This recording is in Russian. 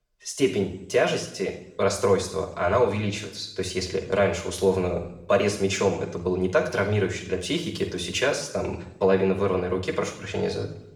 степень тяжести расстройства, она увеличивается. То есть если раньше, условно, порез мечом, это было не так травмирующе для психики, то сейчас там половина вырванной руки, прошу прощения за